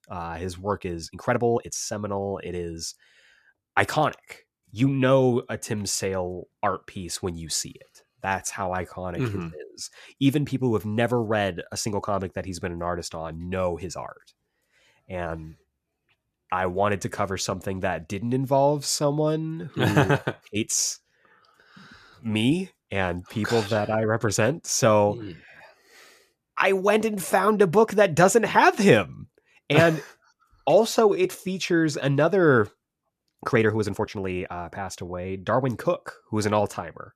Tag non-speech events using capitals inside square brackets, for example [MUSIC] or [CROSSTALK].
Uh his work is incredible. It's seminal, it is iconic. You know a Tim Sale art piece when you see it. That's how iconic mm-hmm. it is. Even people who have never read a single comic that he's been an artist on know his art. And I wanted to cover something that didn't involve someone who [LAUGHS] hates me. And people oh that I represent, so yeah. I went and found a book that doesn't have him, and [LAUGHS] also it features another creator who has unfortunately uh, passed away, Darwin Cook, who is an all-timer.